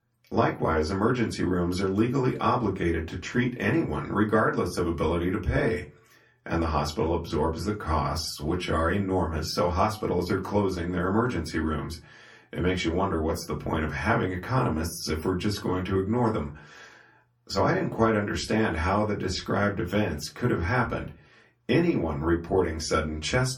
Likewise, emergency rooms are legally obligated to treat anyone regardless of ability to pay, and the hospital absorbs the costs, which are enormous, so hospitals are closing their emergency rooms. It makes you wonder what's the point of having economists if we're just going to ignore them. So I didn't quite understand how the described events could have happened. Anyone reporting sudden